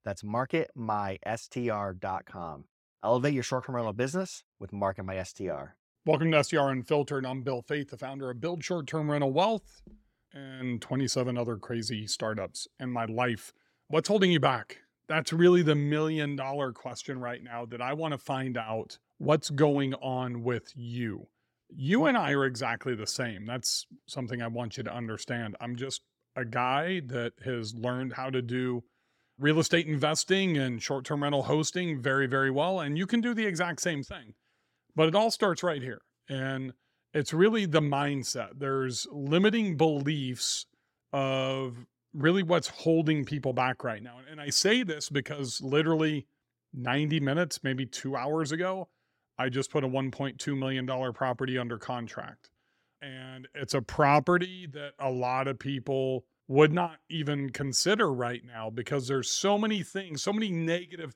That's MarketMySTR.com. Elevate your short-term rental business with MarketMySTR. Welcome to STR Unfiltered. I'm Bill Faith, the founder of Build Short-Term Rental Wealth and 27 other crazy startups in my life. What's holding you back? That's really the million dollar question right now that I want to find out what's going on with you. You and I are exactly the same. That's something I want you to understand. I'm just a guy that has learned how to do real estate investing and short-term rental hosting very very well and you can do the exact same thing. But it all starts right here and it's really the mindset. There's limiting beliefs of really what's holding people back right now and i say this because literally 90 minutes maybe 2 hours ago i just put a 1.2 million dollar property under contract and it's a property that a lot of people would not even consider right now because there's so many things so many negative